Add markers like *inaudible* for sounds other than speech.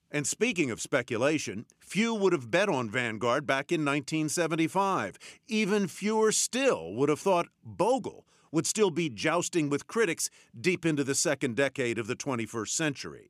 *laughs* And speaking of speculation, few would have bet on Vanguard back in 1975. Even fewer still would have thought Bogle would still be jousting with critics deep into the second decade of the 21st century.